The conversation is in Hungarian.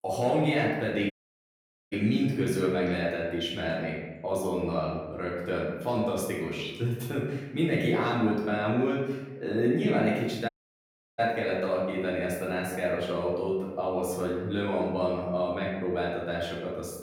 a hangját pedig mindközül meg lehetett ismerni azonnal rögtön. Fantasztikus. Mindenki ámult, bámult. Nyilván egy kicsit át kellett alakítani ezt a nászkáros autót ahhoz, hogy Lömanban a megpróbáltatásokat azt